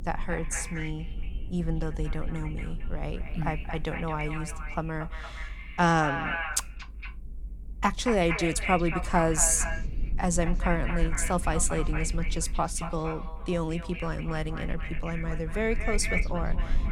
that hurts me even though they don't know me right mm. I, I don't know why i use the plumber um, actually i do it's probably because as i'm currently self isolating as much as possible the only people i'm letting in are people i'm either very close with or